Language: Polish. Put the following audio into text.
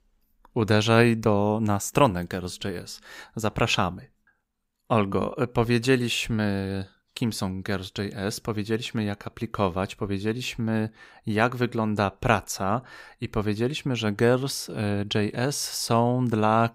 uderzaj do na stronę GersJS. Zapraszamy. Olgo, powiedzieliśmy, kim są JS, powiedzieliśmy jak aplikować, powiedzieliśmy jak wygląda praca i powiedzieliśmy, że JS są dla